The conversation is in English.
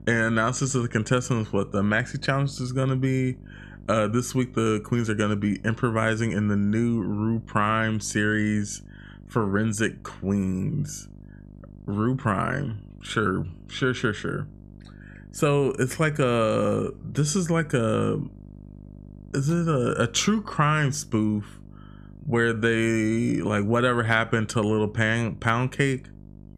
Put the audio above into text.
and announces to the contestants what the maxi challenge is going to be. Uh, this week the queens are going to be improvising in the new rue prime series forensic queens rue prime sure sure sure sure so it's like a this is like a this is it a a true crime spoof where they like whatever happened to a little pan, pound cake